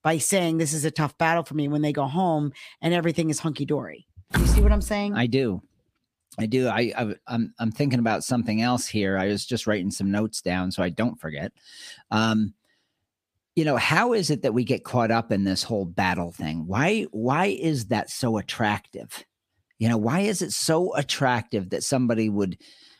by saying this is a tough battle for me when they go home and everything is hunky dory. Do you see what I'm saying? I do. I do. I, I, I'm I'm thinking about something else here. I was just writing some notes down so I don't forget. Um, you know, how is it that we get caught up in this whole battle thing? Why why is that so attractive? You know, why is it so attractive that somebody would